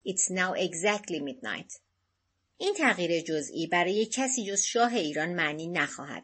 it's now exactly midnight این تغییر جزئی برای کسی جز شاه ایران معنی